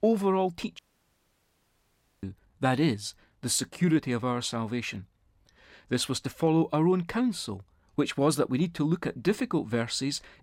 overall teaching issue, that is, the security of our salvation. This was to follow our own counsel, which was that we need to look at difficult verses